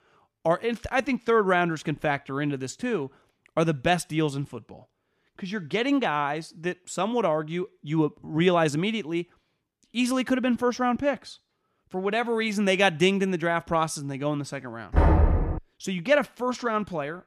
Are, and I think third rounders can factor into this too, are the best deals in football. Because you're getting guys that some would argue you would realize immediately easily could have been first round picks. For whatever reason, they got dinged in the draft process and they go in the second round. So you get a first round player,